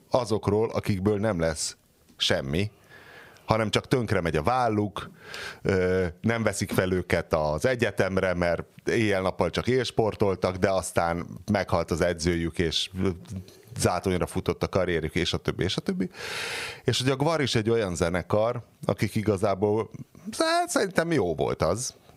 azokról, akikből nem lesz semmi, hanem csak tönkre megy a válluk, nem veszik fel őket az egyetemre, mert éjjel-nappal csak élsportoltak, de aztán meghalt az edzőjük, és zátonyra futott a karrierük, és a többi, és a többi. És ugye a Gvar is egy olyan zenekar, akik igazából hát szerintem jó volt az,